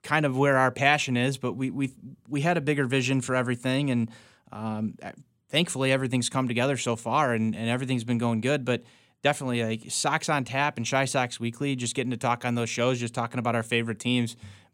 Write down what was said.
kind of where our passion is, but we we had a bigger vision for everything and um, thankfully everything's come together so far and, and everything's been going good. But definitely like socks on tap and Shy Socks Weekly, just getting to talk on those shows, just talking about our favorite teams,